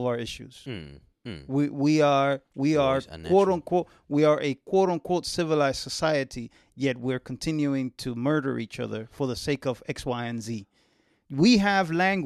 our issues. Mm. Mm. We, we are we Always are quote unquote, we are a quote unquote civilized society yet we're continuing to murder each other for the sake of X, y and Z. We have